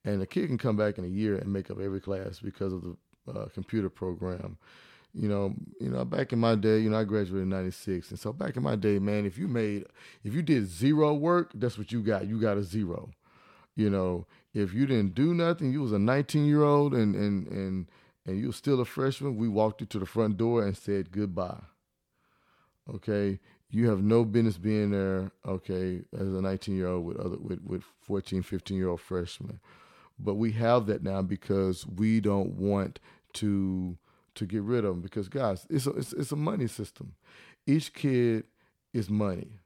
and a kid can come back in a year and make up every class because of the uh, computer program, you know, you know, back in my day, you know, I graduated in ninety six and so back in my day, man, if you made if you did zero work, that's what you got. You got a zero, you know. If you didn't do nothing, you was a nineteen year old and and and and you were still a freshman, we walked you to the front door and said goodbye okay, you have no business being there okay as a nineteen year old with other with with 14, 15 year old freshmen, but we have that now because we don't want to to get rid of them because guys it's a, it's it's a money system each kid is money.